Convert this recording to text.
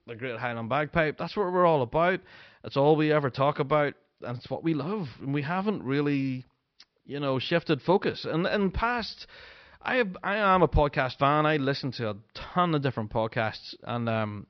the great highland bagpipe that's what we're all about it's all we ever talk about and it's what we love and we haven't really you know shifted focus and in the past i have, i am a podcast fan i listen to a ton of different podcasts and um